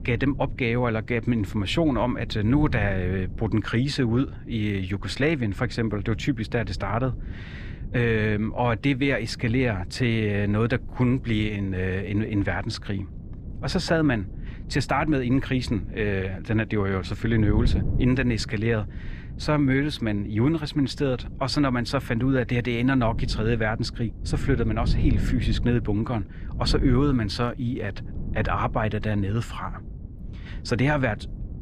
gav dem opgaver eller gav dem information om, at nu er der brudt en krise ud i Jugoslavien, for eksempel. Det var typisk der, det startede. Øhm, og det er ved at eskalere til noget, der kunne blive en, en, en verdenskrig. Og så sad man. Til at starte med inden krisen, det var jo selvfølgelig en øvelse, inden den eskalerede, så mødtes man i Udenrigsministeriet, og så når man så fandt ud af, at det her, det ender nok i 3. verdenskrig, så flyttede man også helt fysisk ned i bunkeren, og så øvede man så i at, at arbejde dernede fra. Så det har været